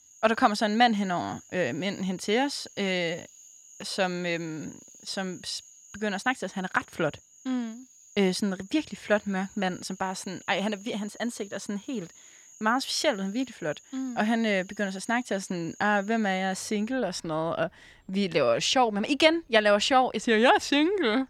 Og der kommer så en mand henover, mænden øh, hen til os, øh, som, øh, som begynder at snakke til os. Han er ret flot. Mm. Øh, sådan en virkelig flot mørk mand, som bare sådan... Ej, han er, hans ansigt er sådan helt meget specielt, er virkelig flot. Mm. Og han øh, begynder så at snakke til os, sådan, ah, hvem er jeg, single og sådan noget. Og vi laver sjov, men igen, jeg laver sjov. Jeg siger, jeg er single.